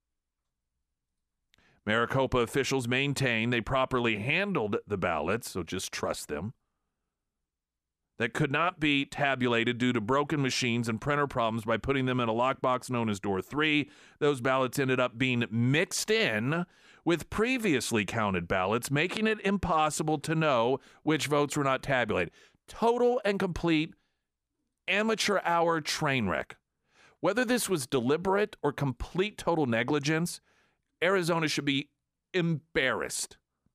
Maricopa officials maintain they properly handled the ballots, so just trust them. That could not be tabulated due to broken machines and printer problems by putting them in a lockbox known as door three. Those ballots ended up being mixed in with previously counted ballots, making it impossible to know which votes were not tabulated. Total and complete amateur hour train wreck. Whether this was deliberate or complete total negligence, Arizona should be embarrassed.